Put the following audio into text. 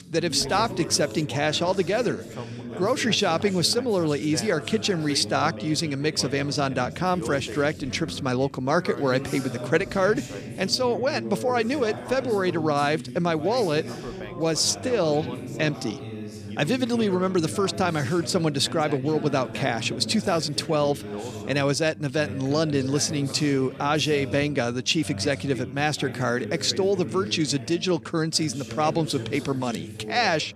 that have stopped accepting cash altogether. Grocery shopping was similarly easy. Our kitchen restocked using a mix of Amazon.com, Fresh Direct, and trips to my local market where I paid with a credit card. And so it went. Before I knew it, February it arrived and my wallet. Was still empty. I vividly remember the first time I heard someone describe a world without cash. It was 2012, and I was at an event in London listening to Ajay Benga, the chief executive at MasterCard, extol the virtues of digital currencies and the problems with paper money. Cash,